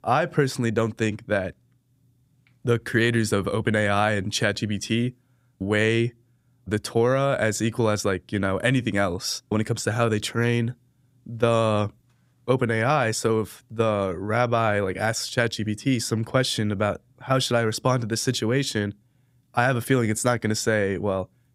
I personally don't think that the creators of OpenAI and ChatGPT weigh the Torah as equal as like, you know, anything else when it comes to how they train the OpenAI. So if the rabbi like asks ChatGPT some question about how should I respond to this situation, I have a feeling it's not going to say, well,